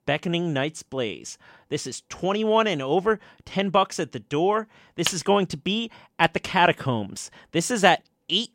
Beckoning Night's Blaze. This is 21 and over, 10 bucks at the door. This is going to be at the Catacombs. This is at